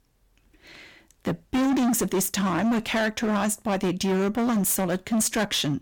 The buildings of this time were characterised by their durable and solid construction,